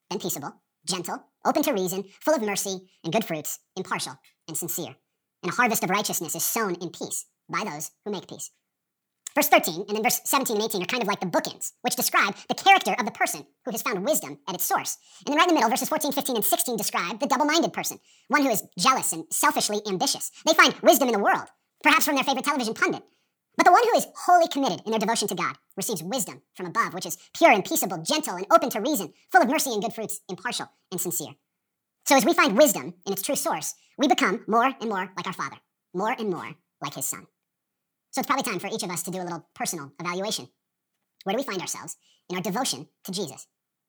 then peaceable, gentle, open to reason, full of mercy and good fruits, impartial and sincere. And a harvest of righteousness is sown in peace. By those who make peace. Verse 13 and then verse 17 and 18 are kind of like the bookends, which describe the character of the person who has found wisdom at its source. And then right in the middle, verses 14, 15, and 16 describe the double minded person, one who is jealous and selfishly ambitious. They find wisdom in the world, perhaps from their favorite television pundit. But the one who is wholly committed in their devotion to God receives wisdom from above, which is pure and peaceable, gentle and open to reason, full of mercy and good fruits, impartial and sincere. So as we find wisdom in its true source, we become more and more like our father, more and more like his son. So it's probably time for each of us to do a little personal evaluation. Where do we find ourselves? In our devotion to Jesus.